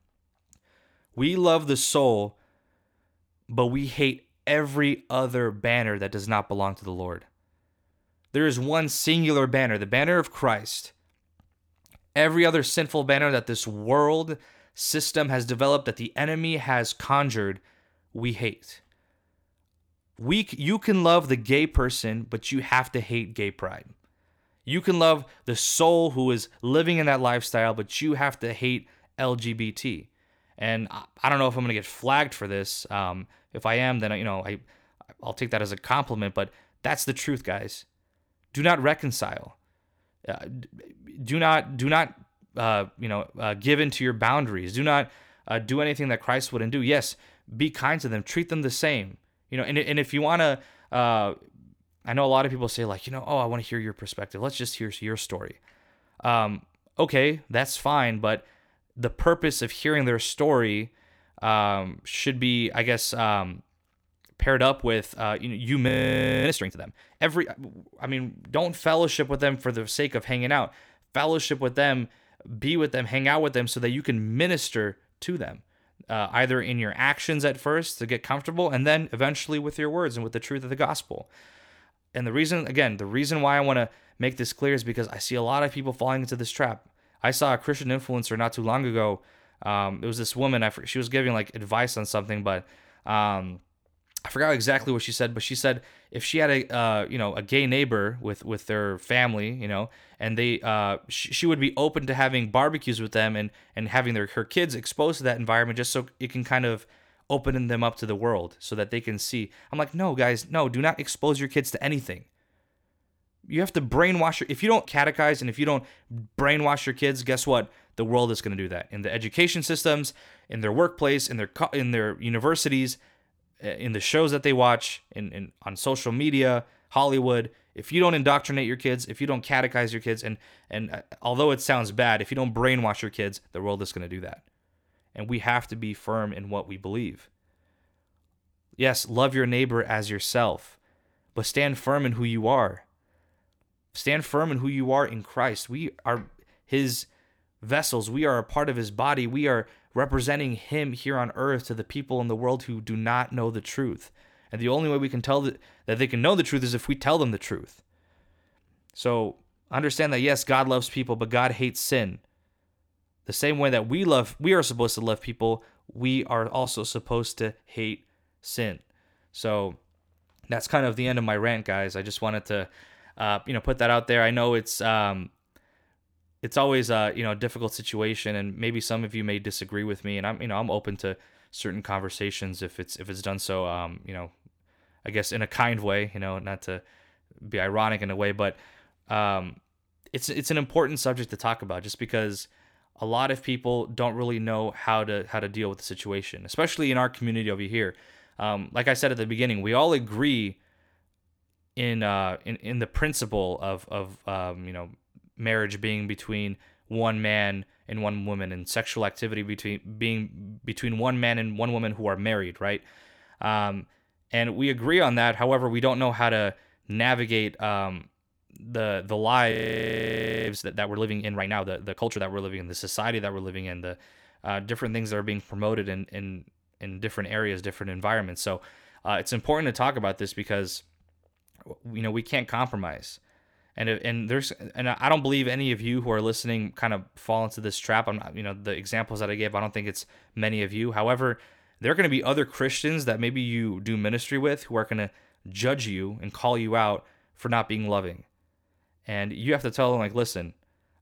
we love the soul, but we hate every other banner that does not belong to the lord. There is one singular banner, the banner of Christ. Every other sinful banner that this world system has developed, that the enemy has conjured, we hate. We, you can love the gay person, but you have to hate gay pride. You can love the soul who is living in that lifestyle, but you have to hate LGBT. And I, I don't know if I'm going to get flagged for this. Um, if I am, then you know I, I'll take that as a compliment. But that's the truth, guys do not reconcile uh, do not do not uh, you know uh, give into your boundaries do not uh, do anything that christ wouldn't do yes be kind to them treat them the same you know and, and if you want to uh, i know a lot of people say like you know oh i want to hear your perspective let's just hear your story um, okay that's fine but the purpose of hearing their story um, should be i guess um, paired up with uh, you, know, you ministering to them Every, I mean, don't fellowship with them for the sake of hanging out. Fellowship with them, be with them, hang out with them, so that you can minister to them, uh, either in your actions at first to get comfortable, and then eventually with your words and with the truth of the gospel. And the reason, again, the reason why I want to make this clear is because I see a lot of people falling into this trap. I saw a Christian influencer not too long ago. Um, it was this woman. I she was giving like advice on something, but. um, i forgot exactly what she said but she said if she had a uh, you know a gay neighbor with with their family you know and they uh, sh- she would be open to having barbecues with them and and having their her kids exposed to that environment just so it can kind of open them up to the world so that they can see i'm like no guys no do not expose your kids to anything you have to brainwash your if you don't catechize and if you don't brainwash your kids guess what the world is going to do that in the education systems in their workplace in their co- in their universities in the shows that they watch in, in on social media, Hollywood, if you don't indoctrinate your kids, if you don't catechize your kids, and, and uh, although it sounds bad, if you don't brainwash your kids, the world is going to do that. And we have to be firm in what we believe. Yes, love your neighbor as yourself, but stand firm in who you are. Stand firm in who you are in Christ. We are his vessels we are a part of his body we are representing him here on earth to the people in the world who do not know the truth and the only way we can tell that, that they can know the truth is if we tell them the truth so understand that yes god loves people but god hates sin the same way that we love we are supposed to love people we are also supposed to hate sin so that's kind of the end of my rant guys i just wanted to uh you know put that out there i know it's um it's always a uh, you know a difficult situation, and maybe some of you may disagree with me. And I'm you know I'm open to certain conversations if it's if it's done so um, you know I guess in a kind way, you know, not to be ironic in a way, but um, it's it's an important subject to talk about, just because a lot of people don't really know how to how to deal with the situation, especially in our community over here. Um, like I said at the beginning, we all agree in uh, in, in the principle of of um, you know marriage being between one man and one woman and sexual activity between being between one man and one woman who are married right um, and we agree on that however, we don't know how to navigate um, the the lives that, that we're living in right now the the culture that we're living in the society that we're living in the uh, different things that are being promoted in, in, in different areas, different environments. so uh, it's important to talk about this because you know we can't compromise. And, and there's and I don't believe any of you who are listening kind of fall into this trap i you know the examples that I gave I don't think it's many of you however there're going to be other Christians that maybe you do ministry with who are going to judge you and call you out for not being loving and you have to tell them like listen